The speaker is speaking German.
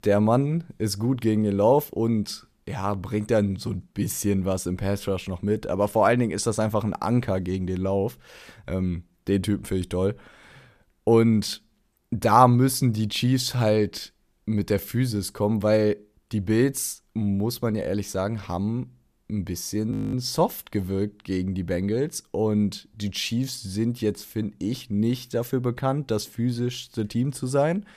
der Mann ist gut gegen den Lauf und ja, bringt dann so ein bisschen was im Pass noch mit, aber vor allen Dingen ist das einfach ein Anker gegen den Lauf. Ähm, den Typen finde ich toll. Und da müssen die Chiefs halt mit der Physis kommen, weil die Bills muss man ja ehrlich sagen, haben ein bisschen soft gewirkt gegen die Bengals. Und die Chiefs sind jetzt, finde ich, nicht dafür bekannt, das physischste Team zu sein,